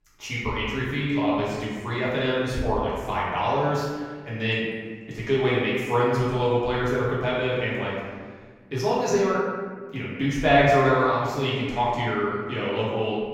cheaper entry fee. A lot of places do free FMs or like five dollars. And then it's a good way to make friends with the local players that are competitive. And like as long as they aren't, you know, douchebags or whatever, obviously you can talk to your, you know, local